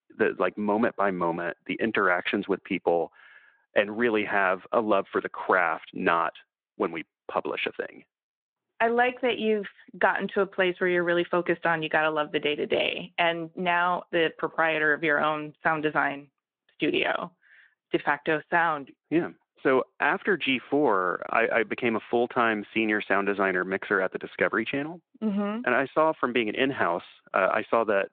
the like moment by moment, the interactions with people, and really have a love for the craft, not when we publish a thing. I like that you've gotten to a place where you're really focused on you gotta love the day to day. And now the proprietor of your own sound design studio, de facto sound. Yeah. So after G4, I, I became a full time senior sound designer mixer at the Discovery Channel. Mm-hmm. And I saw from being an in house, uh, I saw that